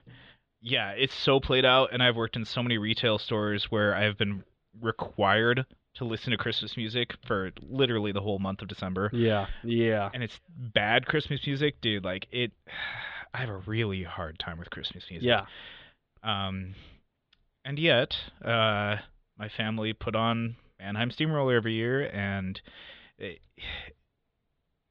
yeah it's so played out, and I've worked in so many retail stores where I've been required to listen to Christmas music for literally the whole month of December, yeah yeah, and it's bad Christmas music, dude, like it I have a really hard time with christmas music, yeah, um, and yet, uh, my family put on Mannheim Steamroller every year, and it